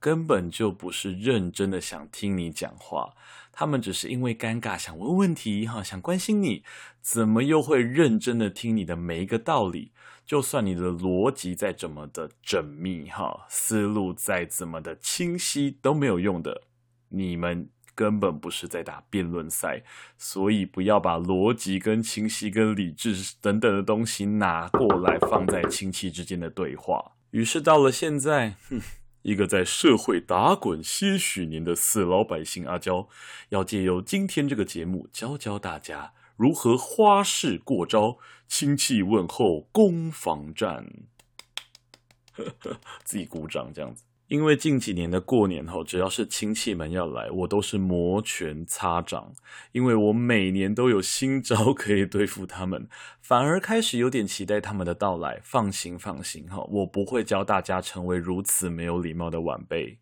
根本就不是认真的想听你讲话，他们只是因为尴尬想问问题，哈，想关心你，怎么又会认真的听你的每一个道理？就算你的逻辑再怎么的缜密，哈，思路再怎么的清晰，都没有用的。你们根本不是在打辩论赛，所以不要把逻辑、跟清晰、跟理智等等的东西拿过来放在亲戚之间的对话。于是到了现在，哼，一个在社会打滚些许年的死老百姓阿娇，要借由今天这个节目教教大家如何花式过招、亲戚问候攻防战。呵呵自己鼓掌，这样子。因为近几年的过年只要是亲戚们要来，我都是摩拳擦掌，因为我每年都有新招可以对付他们，反而开始有点期待他们的到来。放心放心我不会教大家成为如此没有礼貌的晚辈。